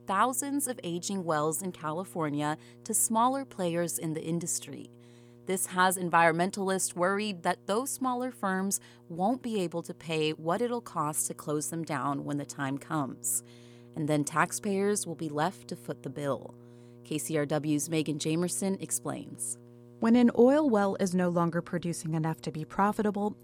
thousands of aging wells in California to smaller players in the industry. This has environmentalists worried that those smaller firms won't be able to pay what it'll cost to close them down when the time comes. And then taxpayers will be left to foot the bill. KCRW's Megan Jamerson explains. When an oil well is no longer producing enough to be profitable,